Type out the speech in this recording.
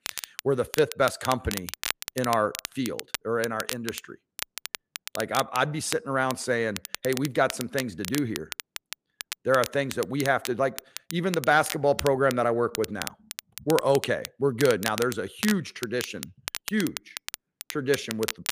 we're the fifth best company in our field or in our industry like i'd be sitting around saying hey we've got some things to do here there are things that we have to like even the basketball program that i work with now we're okay we're good now there's a huge tradition huge Tradition with